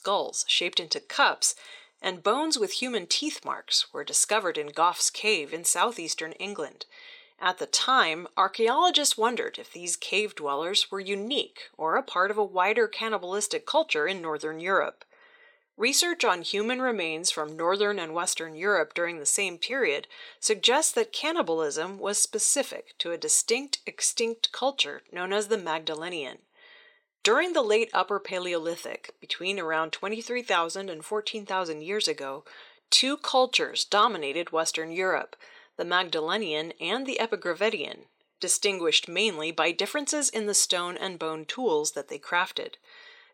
shaped into cups and bones with human teeth marks were discovered in Gough's Cave in southeastern England. At the time, archaeologists wondered if these cave dwellers were unique or a part of a wider cannibalistic culture in Northern Europe. Research on human remains from Northern and Western Europe during the same period suggests that cannibalism was specific to a distinct, extinct culture known as the Magdalenian. During the late Upper Paleolithic, between around 23,000 and 14,000 years ago, two cultures dominated Western Europe the magdalenian and the epigravettian distinguished mainly by differences in the stone and bone tools that they crafted